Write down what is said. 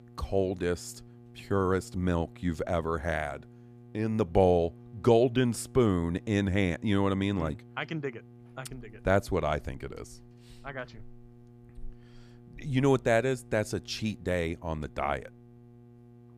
coldest, purest milk you've ever had in the bowl, golden spoon in hand. You know what I mean? Like, I can dig it. I can dig it. That's what I think it is. I got you. You know what that is? That's a cheat day on the diet.